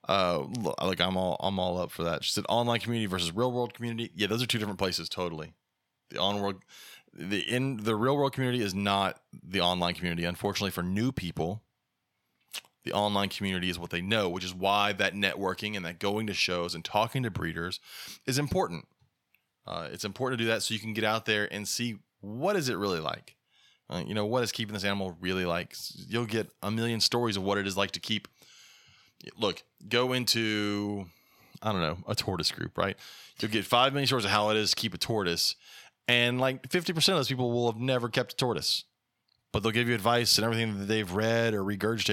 Uh, like I'm all I'm all up for that. She said online community versus real world community. Yeah, those are two different places totally. The on world the in the real world community is not the online community unfortunately for new people. The online community is what they know, which is why that networking and that going to shows and talking to breeders is important. Uh, it's important to do that so you can get out there and see what is it really like. Uh, you know what is keeping this animal really like? You'll get a million stories of what it is like to keep. Look, go into, I don't know, a tortoise group, right? You'll get five million stories of how it is to keep a tortoise, and like fifty percent of those people will have never kept a tortoise, but they'll give you advice and everything that they've read or